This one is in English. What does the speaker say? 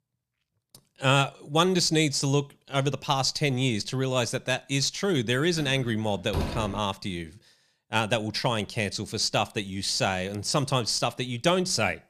uh, one just needs to look over the past 10 years to realize that that is true. There is an angry mob that will come after you, uh, that will try and cancel for stuff that you say, and sometimes stuff that you don't say.